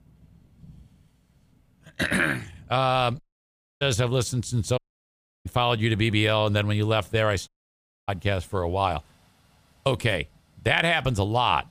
Uh, says i've listened since 0809 followed you to bbl and then when you left there i started podcast for a while okay that happens a lot